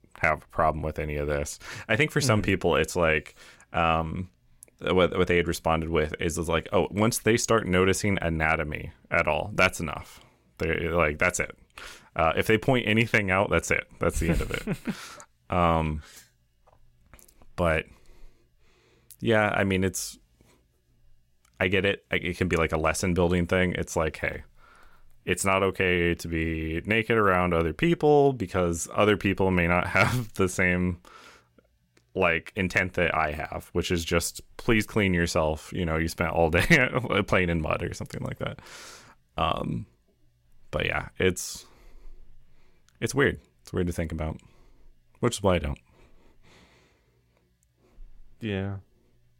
have a problem with any of this i think for some mm-hmm. people it's like um what, what they had responded with is, is like oh once they start noticing anatomy at all that's enough they're like that's it uh if they point anything out that's it that's the end of it um but yeah i mean it's i get it it can be like a lesson building thing it's like hey it's not okay to be naked around other people because other people may not have the same like intent that I have, which is just please clean yourself, you know, you spent all day playing in mud or something like that. Um but yeah, it's it's weird. It's weird to think about. Which is why I don't. Yeah.